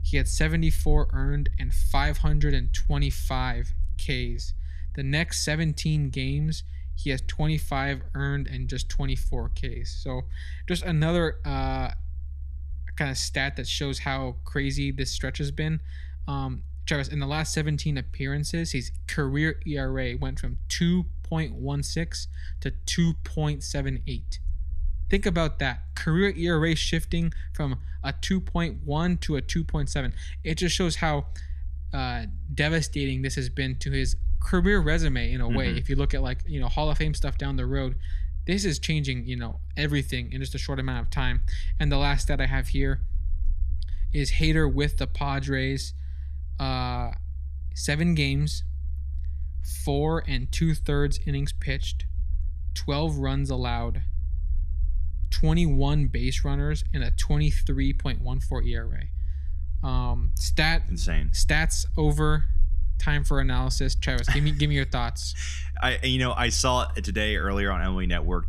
he had seventy-four earned and five hundred and twenty-five Ks. The next seventeen games he has 25 earned and just 24 Ks. So just another uh kind of stat that shows how crazy this stretch has been. Um Travis in the last 17 appearances, his career ERA went from 2.16 to 2.78. Think about that. Career ERA shifting from a 2.1 to a 2.7. It just shows how uh devastating this has been to his Career resume in a way. Mm-hmm. If you look at like you know Hall of Fame stuff down the road, this is changing, you know, everything in just a short amount of time. And the last stat I have here is hater with the Padres. Uh seven games, four and two-thirds innings pitched, 12 runs allowed, 21 base runners, and a 23.14 ERA. Um stat insane. Stats over Time for analysis, Travis. Give me, give me your thoughts. I, you know, I saw it today earlier on Emily Network.